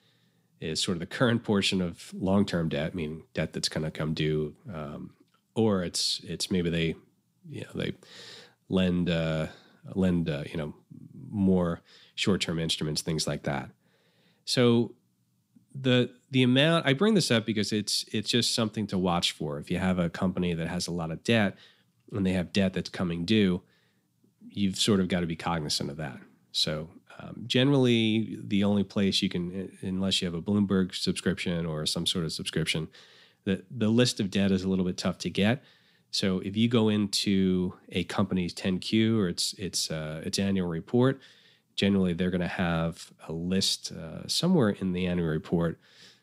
is sort of the current portion of long-term debt, meaning debt that's going to come due, um, or it's it's maybe they you know, they lend uh, lend uh, you know more short-term instruments, things like that. So the the amount I bring this up because it's it's just something to watch for. If you have a company that has a lot of debt and they have debt that's coming due, you've sort of got to be cognizant of that. So. Um, generally, the only place you can, unless you have a Bloomberg subscription or some sort of subscription, the, the list of debt is a little bit tough to get. So, if you go into a company's 10Q or its, it's, uh, it's annual report, generally they're going to have a list uh, somewhere in the annual report.